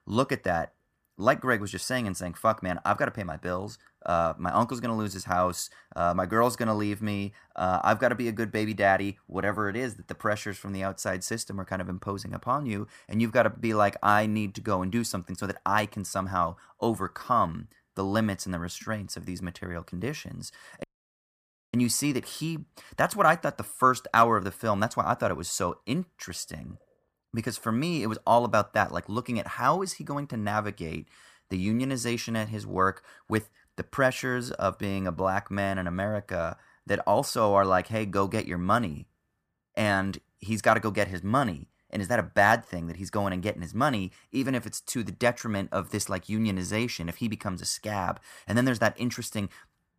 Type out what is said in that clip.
Look at that, like Greg was just saying, and saying, Fuck, man, I've got to pay my bills. Uh, my uncle's going to lose his house. Uh, my girl's going to leave me. Uh, I've got to be a good baby daddy, whatever it is that the pressures from the outside system are kind of imposing upon you. And you've got to be like, I need to go and do something so that I can somehow overcome the limits and the restraints of these material conditions. And you see that he, that's what I thought the first hour of the film, that's why I thought it was so interesting because for me it was all about that like looking at how is he going to navigate the unionization at his work with the pressures of being a black man in america that also are like hey go get your money and he's got to go get his money and is that a bad thing that he's going and getting his money even if it's to the detriment of this like unionization if he becomes a scab and then there's that interesting